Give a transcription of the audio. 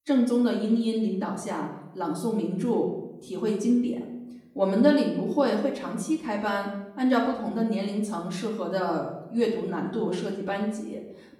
正宗的英音,音领导下朗诵名著，体会经典。我们的领读会会长期开班。按照不同的年龄层适合的阅读难度设计班级